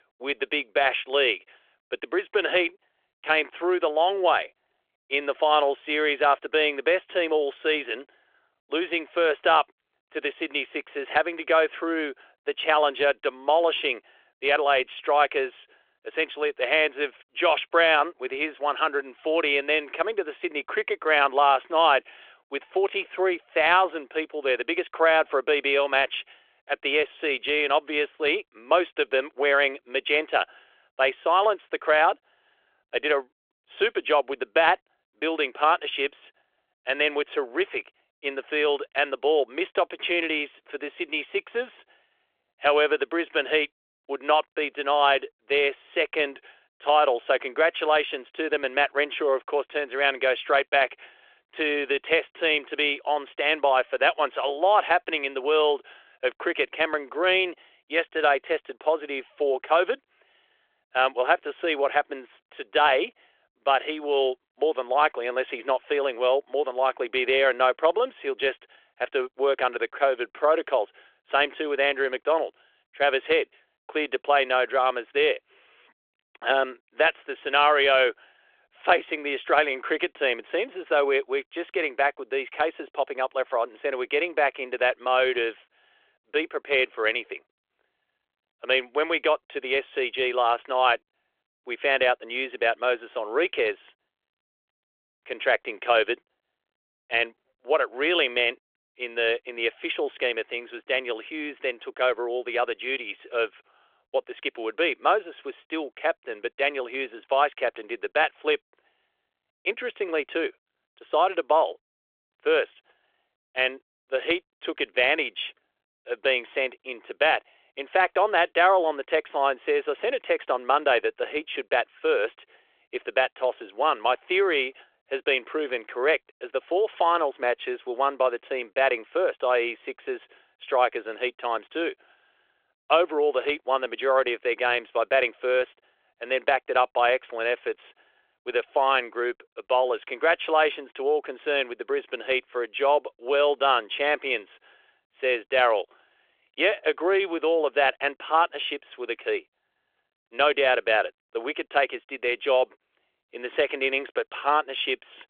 with the big bash league but the Brisbane Heat came through the long way in the final series after being the best team all season losing first up to the Sydney Sixers having to go through the challenger demolishing the Adelaide Strikers essentially at the hands of Josh Brown with his 140 and then coming to the Sydney Cricket Ground last night with 43,000 people there, the biggest crowd for a BBL match at the SCG, and obviously most of them wearing magenta. They silenced the crowd, they did a super job with the bat, building partnerships, and then were terrific in the field and the ball. Missed opportunities for the Sydney Sixers, however, the Brisbane Heat would not be denied their second title. So, congratulations to them. And Matt Renshaw, of course, turns around and goes straight back. To the test team to be on standby for that one. So, a lot happening in the world of cricket. Cameron Green yesterday tested positive for COVID. Um, we'll have to see what happens today, but he will more than likely, unless he's not feeling well, more than likely be there and no problems. He'll just have to work under the COVID protocols. Same too with Andrew McDonald. Travis Head cleared to play, no dramas there. Um, that's the scenario facing the Australian cricket team. It seems as though we're, we're just getting back with these cases popping up left, right, and centre. We're getting back into that mode of be prepared for anything. I mean, when we got to the SCG last night, we found out the news about Moses Enriquez contracting COVID. And what it really meant in the in the official scheme of things was Daniel Hughes then took over all the other duties of what the skipper would be, Moses was still captain, but Daniel Hughes as vice captain did the bat flip. Interestingly, too, decided to bowl first, and the Heat took advantage of being sent in to bat. In fact, on that, Daryl on the text line says I sent a text on Monday that the Heat should bat first if the bat toss is won. My theory has been proven correct as the four finals matches were won by the team batting first, i.e., Sixers, Strikers, and Heat times two. Overall, the Heat won the majority of their games by batting first and then backed it up by excellent efforts with a fine group of bowlers. Congratulations to all concerned with the Brisbane Heat for a job well done. Champions, says Darrell. Yeah, agree with all of that, and partnerships were the key. No doubt about it. The wicket takers did their job in the second innings, but partnerships